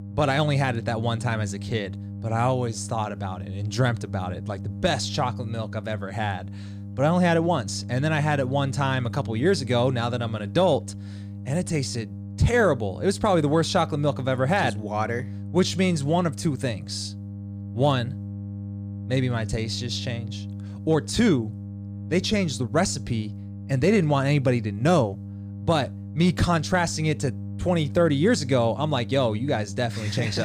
But I only had it that one time as a kid, but I always thought about it and dreamt about it, like the best chocolate milk I've ever had. But I only had it once. And then I had it one time a couple of years ago now that I'm an adult, and it tasted terrible. It was probably the worst chocolate milk I've ever had. Just water. Which means one of two things. One, maybe my taste just changed. Or two, they changed the recipe and they didn't want anybody to know. But me contrasting it to 20, 30 years ago, I'm like, yo, you guys definitely changed